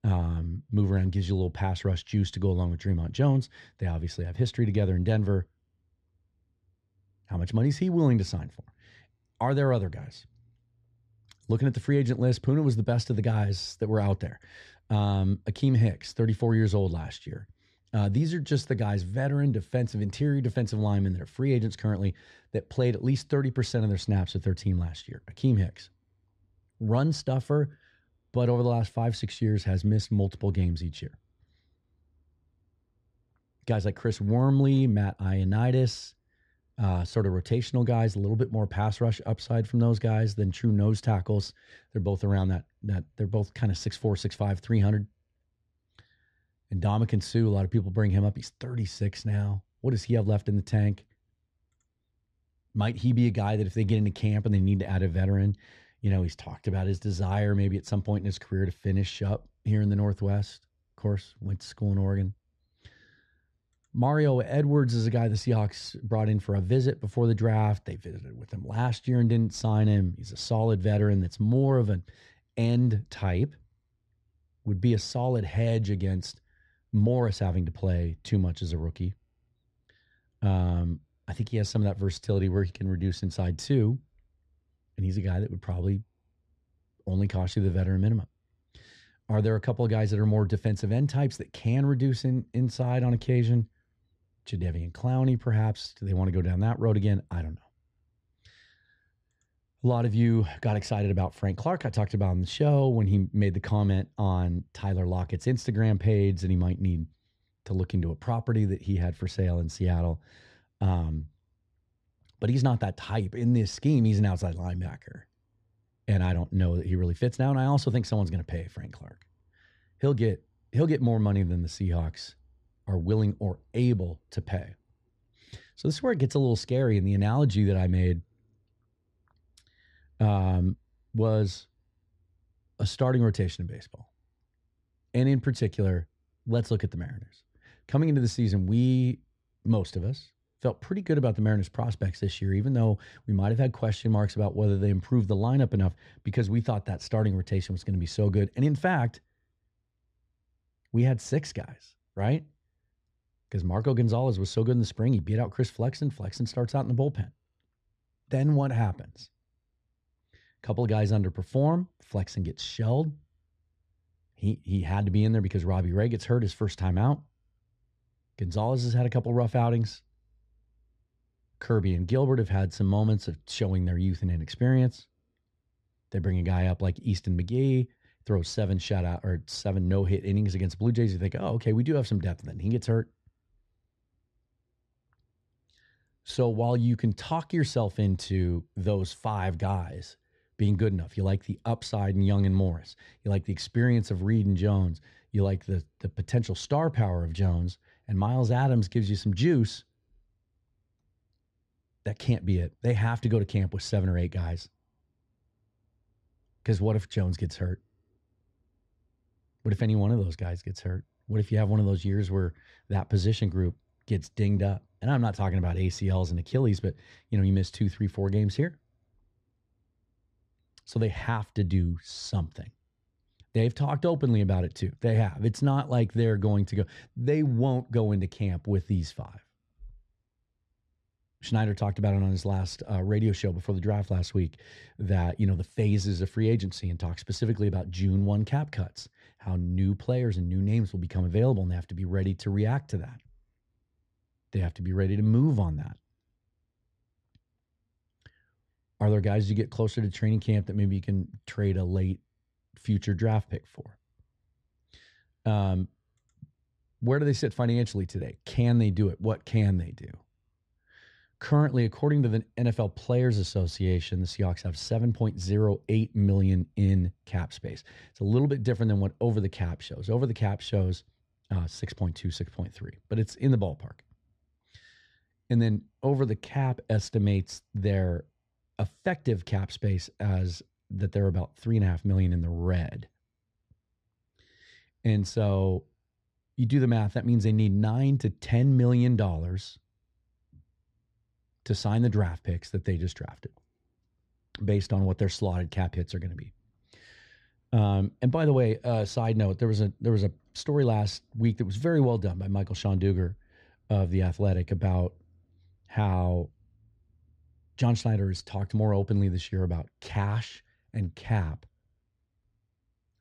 Um, move around, gives you a little pass rush juice to go along with Dreamont Jones. They obviously have history together in Denver. How much money is he willing to sign for? Are there other guys? Looking at the free agent list, Puna was the best of the guys that were out there. Um, Akeem Hicks, 34 years old last year. Uh, these are just the guys veteran defensive interior defensive linemen they're free agents currently that played at least 30% of their snaps with their team last year akeem hicks run stuffer but over the last five six years has missed multiple games each year guys like chris wormley matt Ioannidis, uh, sort of rotational guys a little bit more pass rush upside from those guys than true nose tackles they're both around that, that they're both kind of six four six five three hundred Domican Sue, a lot of people bring him up. He's 36 now. What does he have left in the tank? Might he be a guy that if they get into camp and they need to add a veteran, you know, he's talked about his desire maybe at some point in his career to finish up here in the Northwest. Of course, went to school in Oregon. Mario Edwards is a guy the Seahawks brought in for a visit before the draft. They visited with him last year and didn't sign him. He's a solid veteran that's more of an end type, would be a solid hedge against. Morris having to play too much as a rookie. Um, I think he has some of that versatility where he can reduce inside too. And he's a guy that would probably only cost you the veteran minimum. Are there a couple of guys that are more defensive end types that can reduce in inside on occasion? Jadevian Clowney, perhaps. Do they want to go down that road again? I don't know. A lot of you got excited about Frank Clark. I talked about on the show when he made the comment on Tyler Lockett's Instagram page that he might need to look into a property that he had for sale in Seattle. Um, but he's not that type in this scheme. He's an outside linebacker, and I don't know that he really fits now. And I also think someone's going to pay Frank Clark. He'll get he'll get more money than the Seahawks are willing or able to pay. So this is where it gets a little scary. And the analogy that I made. Um, was a starting rotation in baseball. And in particular, let's look at the Mariners. Coming into the season, we, most of us, felt pretty good about the Mariners' prospects this year, even though we might have had question marks about whether they improved the lineup enough because we thought that starting rotation was going to be so good. And in fact, we had six guys, right? Because Marco Gonzalez was so good in the spring, he beat out Chris Flexen. Flexen starts out in the bullpen. Then what happens? Couple of guys underperform, Flexen gets shelled. He he had to be in there because Robbie Ray gets hurt his first time out. Gonzalez has had a couple of rough outings. Kirby and Gilbert have had some moments of showing their youth and inexperience. They bring a guy up like Easton McGee, throw seven shutout or seven no-hit innings against Blue Jays. You think, oh, okay, we do have some depth and then. He gets hurt. So while you can talk yourself into those five guys. Being good enough. You like the upside in Young and Morris. You like the experience of Reed and Jones. You like the the potential star power of Jones and Miles Adams gives you some juice. That can't be it. They have to go to camp with seven or eight guys. Cause what if Jones gets hurt? What if any one of those guys gets hurt? What if you have one of those years where that position group gets dinged up? And I'm not talking about ACLs and Achilles, but you know, you miss two, three, four games here. So they have to do something. They've talked openly about it too. They have. It's not like they're going to go. They won't go into camp with these five. Schneider talked about it on his last uh, radio show before the draft last week that, you know, the phases of free agency and talked specifically about June 1 cap cuts, how new players and new names will become available and they have to be ready to react to that. They have to be ready to move on that. Are there guys you get closer to training camp that maybe you can trade a late future draft pick for? Um, where do they sit financially today? Can they do it? What can they do? Currently, according to the NFL Players Association, the Seahawks have 7.08 million in cap space. It's a little bit different than what over the cap shows. Over the cap shows uh, 6.2, 6.3, but it's in the ballpark. And then over the cap estimates their, Effective cap space as that they're about three and a half million in the red, and so you do the math. That means they need nine to ten million dollars to sign the draft picks that they just drafted, based on what their slotted cap hits are going to be. Um, and by the way, uh, side note: there was a there was a story last week that was very well done by Michael Sean Dugger of the Athletic about how. John Schneider has talked more openly this year about cash and cap,